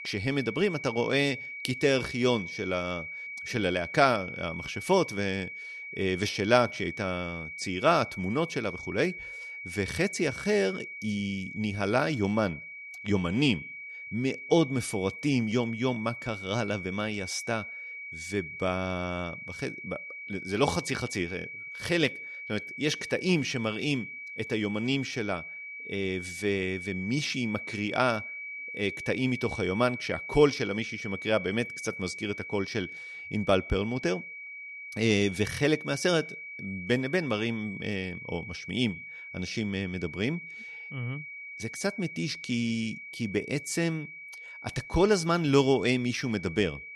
כשהם מדברים, אתה רואה קטעי ארכיון של, ה... של הלהקה, המכשפות ו... ושלה כשהיא הייתה צעירה, התמונות שלה וכולי, וחצי אחר, היא ניהלה יומן, יומנים מאוד מפורטים יום-יום, מה קרה לה ומה היא עשתה, ובח... זה לא חצי-חצי, חלק, זאת אומרת, יש קטעים שמראים את היומנים שלה, ו... ומישהי מקריאה, קטעים מתוך היומן, כשהקול של המישהי שמקריאה באמת קצת מזכיר את הקול של ענבל פרלמוטר. Mm-hmm. וחלק מהסרט, בין לבין, מראים או משמיעים אנשים מדברים. Mm-hmm. זה קצת מתיש, כי, כי בעצם אתה כל הזמן לא רואה מישהו מדבר,